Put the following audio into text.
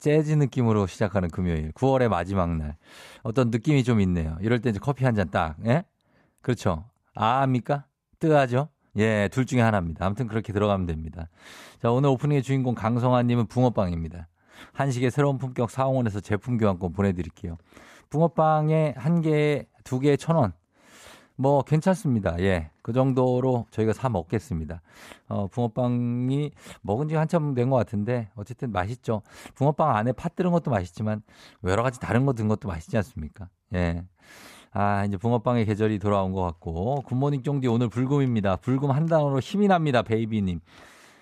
느낌으로 시작하는 금요일, 9월의 마지막 날. 어떤 느낌이 좀 있네요. 이럴 때 이제 커피 한잔 딱, 예? 그렇죠. 아, 합니까뜨아죠 예, 둘 중에 하나입니다. 아무튼 그렇게 들어가면 됩니다. 자, 오늘 오프닝의 주인공 강성아님은 붕어빵입니다. 한식의 새로운 품격 사홍원에서 제품 교환권 보내드릴게요. 붕어빵에 한개두 개에 천 원. 뭐, 괜찮습니다. 예. 그 정도로 저희가 사 먹겠습니다. 어, 붕어빵이 먹은 지 한참 된것 같은데, 어쨌든 맛있죠. 붕어빵 안에 팥뜨은 것도 맛있지만, 여러 가지 다른 거든 것도 맛있지 않습니까? 예. 아, 이제 붕어빵의 계절이 돌아온 것 같고, 굿모닝 종디 오늘 불금입니다. 불금 한 단어로 힘이 납니다. 베이비님.